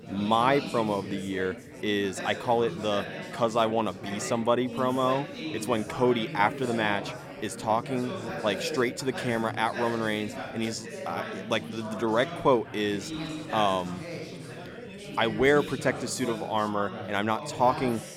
My promo of the year is, I call it the. Because I want to be somebody promo. Mm -hmm. It's when Cody, after the match, is talking like straight to the camera at Roman Reigns. And he's uh, like, the the direct quote is, um, I wear a protective suit of armor, and I'm not talking